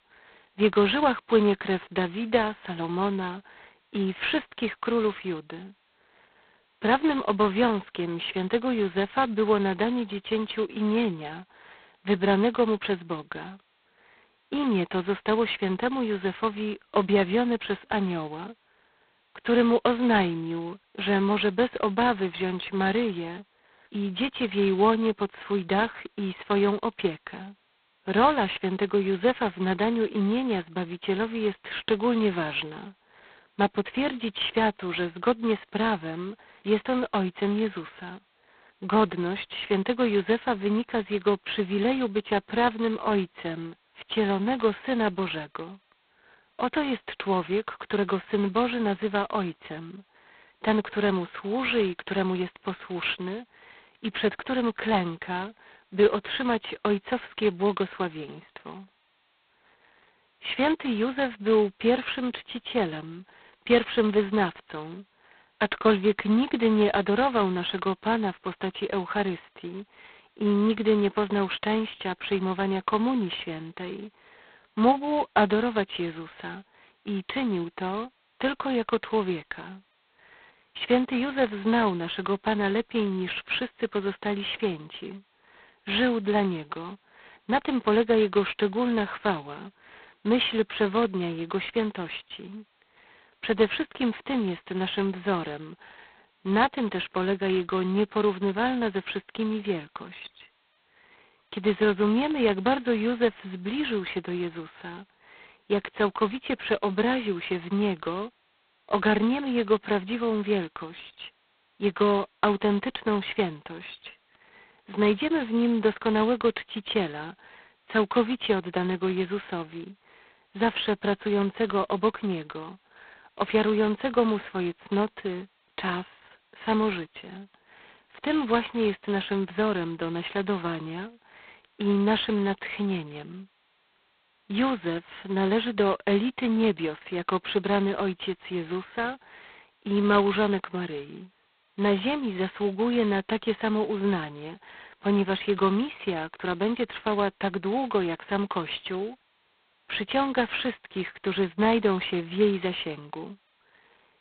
W jego żyłach płynie krew Dawida, Salomona i wszystkich królów Judy. Prawnym obowiązkiem świętego Józefa było nadanie dziecięciu imienia wybranego mu przez Boga. Imię to zostało Świętemu Józefowi objawione przez Anioła, który mu oznajmił, że może bez obawy wziąć Maryję i dziecię w jej łonie pod swój dach i swoją opiekę. Rola Świętego Józefa w nadaniu imienia zbawicielowi jest szczególnie ważna. Ma potwierdzić światu, że zgodnie z prawem jest on Ojcem Jezusa. Godność Świętego Józefa wynika z jego przywileju bycia prawnym Ojcem. Wcielonego syna Bożego. Oto jest człowiek, którego Syn Boży nazywa ojcem, ten, któremu służy i któremu jest posłuszny, i przed którym klęka, by otrzymać ojcowskie błogosławieństwo. Święty Józef był pierwszym czcicielem, pierwszym wyznawcą, aczkolwiek nigdy nie adorował naszego Pana w postaci Eucharystii. I nigdy nie poznał szczęścia przyjmowania komunii świętej, mógł adorować Jezusa i czynił to tylko jako człowieka. Święty Józef znał naszego pana lepiej niż wszyscy pozostali święci, żył dla niego, na tym polega jego szczególna chwała, myśl przewodnia jego świętości. Przede wszystkim w tym jest naszym wzorem, na tym też polega Jego nieporównywalna ze wszystkimi wielkość. Kiedy zrozumiemy, jak bardzo Józef zbliżył się do Jezusa, jak całkowicie przeobraził się w Niego, ogarniemy Jego prawdziwą wielkość, Jego autentyczną świętość. Znajdziemy w Nim doskonałego Czciciela, całkowicie oddanego Jezusowi, zawsze pracującego obok Niego, ofiarującego mu swoje cnoty. Czas samo życie, w tym właśnie jest naszym wzorem do naśladowania i naszym natchnieniem. Józef należy do elity niebios jako przybrany Ojciec Jezusa i małżonek Maryi. Na ziemi zasługuje na takie samo uznanie, ponieważ jego misja, która będzie trwała tak długo jak sam Kościół, przyciąga wszystkich, którzy znajdą się w jej zasięgu.